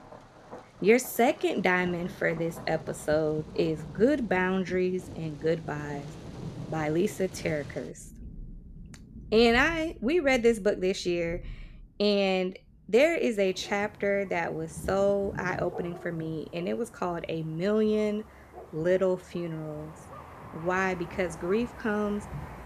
Your second diamond for this episode is Good Boundaries and Goodbyes by Lisa Terrakurst. And I, we read this book this year, and there is a chapter that was so eye opening for me, and it was called A Million Little Funerals. Why? Because grief comes